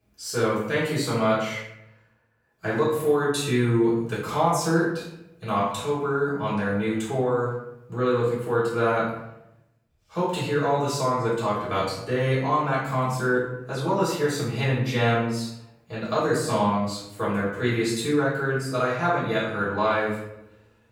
So thank you so much. I look forward to the concert in October on their new tour. I'm really looking forward to that. Hope to hear all the songs I've talked about today on that concert, as well as hear some hidden gems and other songs from their previous two records that I haven't yet heard live.